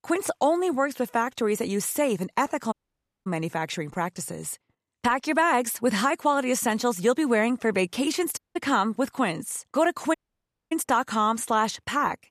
Quince only works with factories that use safe and ethical manufacturing practices. Pack your bags with high-quality essentials you'll be wearing for vacations to come with Quince. Go to quince.com/pack